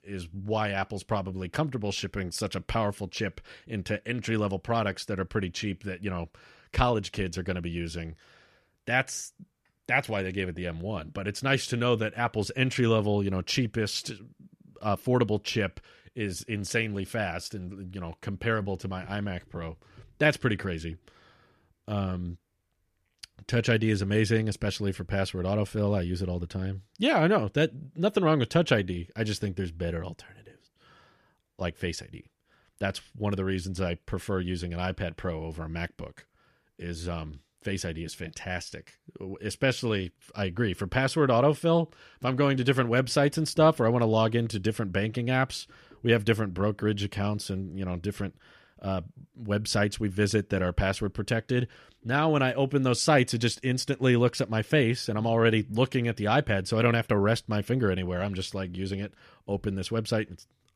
is why Apple's probably comfortable shipping such a powerful chip into entry-level products that are pretty cheap that you know college kids are going to be using that's that's why they gave it the M1 but it's nice to know that Apple's entry-level you know cheapest affordable chip is insanely fast and you know comparable to my iMac Pro that's pretty crazy um Touch ID is amazing, especially for password autofill. I use it all the time. Yeah, I know that nothing wrong with Touch ID. I just think there's better alternatives, like Face ID. That's one of the reasons I prefer using an iPad Pro over a MacBook. Is um, Face ID is fantastic, especially I agree for password autofill. If I'm going to different websites and stuff, or I want to log into different banking apps, we have different brokerage accounts and you know different. Uh, websites we visit that are password protected. Now, when I open those sites, it just instantly looks at my face and I'm already looking at the iPad, so I don't have to rest my finger anywhere. I'm just like using it, open this website, and it